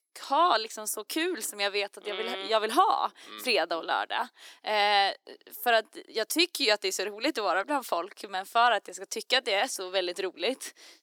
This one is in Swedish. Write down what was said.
har ha liksom så kul som jag vet att jag vill ha, jag vill ha fredag och lördag. Eh, för att jag tycker ju att det är så roligt att vara bland folk men för att jag ska tycka att det är så väldigt roligt